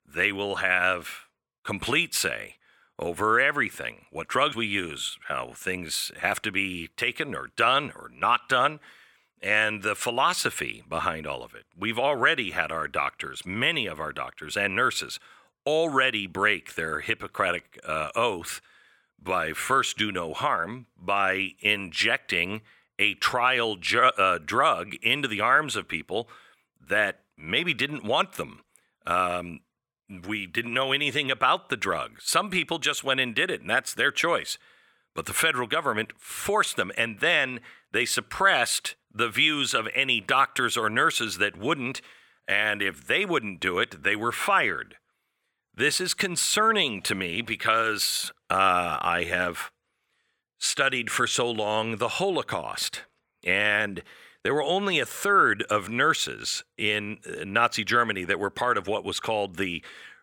they will have complete say. Over everything, what drugs we use, how things have to be taken or done or not done, and the philosophy behind all of it. We've already had our doctors, many of our doctors and nurses, already break their Hippocratic uh, oath by first do no harm by injecting a trial ju- uh, drug into the arms of people that maybe didn't want them. Um, we didn't know anything about the drug. Some people just went and did it, and that's their choice. But the federal government forced them, and then they suppressed the views of any doctors or nurses that wouldn't. And if they wouldn't do it, they were fired. This is concerning to me because uh, I have studied for so long the Holocaust. And there were only a third of nurses in Nazi Germany that were part of what was called the